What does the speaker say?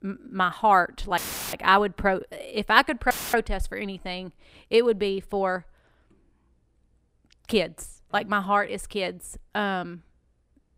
my heart, like I would pro, if I could protest for anything, it would be for kids. Like my heart is kids. Um,